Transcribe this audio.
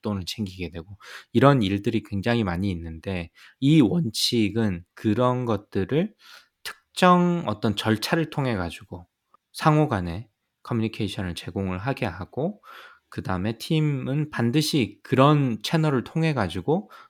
챙기게 되고, 이런 일들이 굉장히 많이 있는데, 이 원칙은 그런 것들을 특정 어떤 절차를 통해가지고 상호 간의 커뮤니케이션을 제공을 하게 하고, 그 다음에 팀은 반드시 그런 채널을 통해가지고